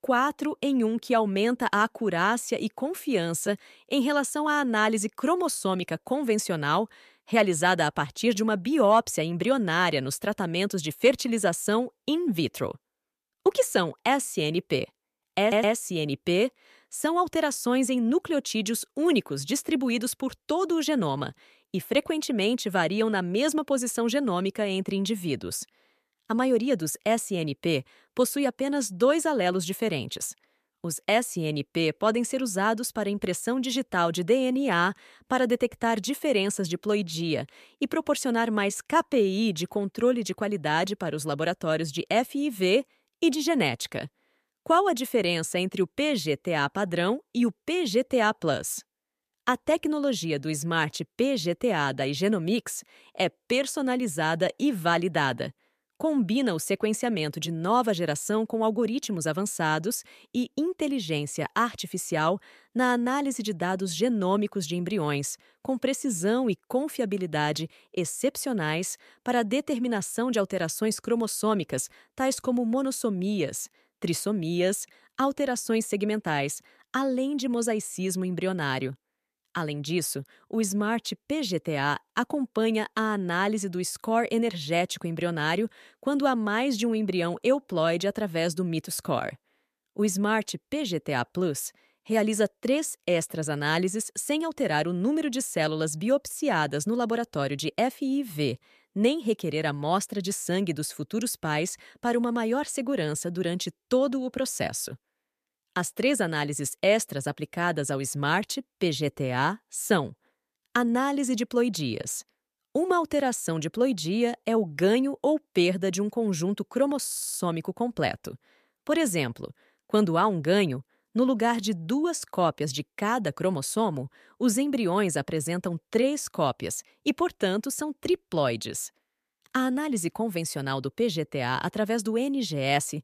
4 em 1 um que aumenta a acurácia e confiança em relação à análise cromossômica convencional realizada a partir de uma biópsia embrionária nos tratamentos de fertilização in vitro. O que são SNP? SNP são alterações em nucleotídeos únicos distribuídos por todo o genoma e frequentemente variam na mesma posição genômica entre indivíduos. A maioria dos SNP possui apenas dois alelos diferentes. Os SNP podem ser usados para impressão digital de DNA, para detectar diferenças de ploidia e proporcionar mais KPI de controle de qualidade para os laboratórios de FIV e de genética. Qual a diferença entre o PGTA padrão e o PGTA Plus? A tecnologia do Smart PGTA da Genomix é personalizada e validada. Combina o sequenciamento de nova geração com algoritmos avançados e inteligência artificial na análise de dados genômicos de embriões, com precisão e confiabilidade excepcionais para a determinação de alterações cromossômicas, tais como monossomias, trissomias, alterações segmentais, além de mosaicismo embrionário. Além disso, o Smart PGTA acompanha a análise do Score Energético Embrionário quando há mais de um embrião euploide através do Mitoscore. O Smart PGTA Plus realiza três extras análises sem alterar o número de células biopsiadas no laboratório de FIV, nem requerer a amostra de sangue dos futuros pais para uma maior segurança durante todo o processo. As três análises extras aplicadas ao SMART PGTA são: análise de ploidias. Uma alteração de ploidia é o ganho ou perda de um conjunto cromossômico completo. Por exemplo, quando há um ganho, no lugar de duas cópias de cada cromossomo, os embriões apresentam três cópias e, portanto, são triploides. A análise convencional do PGTA através do NGS